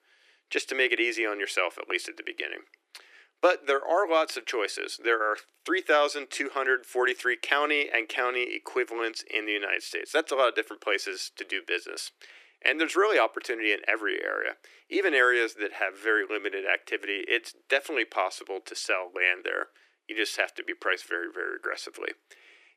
just to make it easy on yourself at least at the beginning but there are lots of choices there are 3243 county and county equivalents in the United States that's a lot of different places to do business and there's really opportunity in every area even areas that have very limited activity it's definitely possible to sell land there you just have to be priced very very aggressively